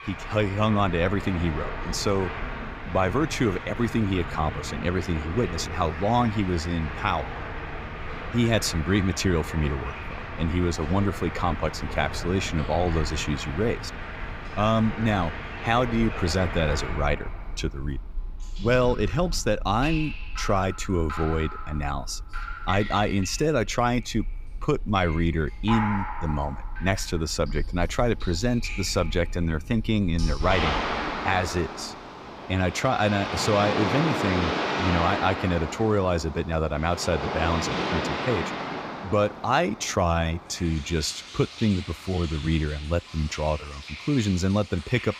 he, he hung on to everything he wrote and so by virtue of everything he accomplished and everything he witnessed and how long he was in power he had some great material for me to work from and he was a wonderfully complex encapsulation of all of those issues you raised um, now, how do you present that as a writer to the reader? Well, it helps that I try to avoid analysis. I, I instead I try to put my reader in the moment, next to the subject, and I try to present the subject and their thinking in their writing as is. And I try, and I, so I, if anything, you know, I, I can editorialize a bit now that I'm outside the bounds of the printed page but i try to just put things before the reader and let them draw their own conclusions and let them pick up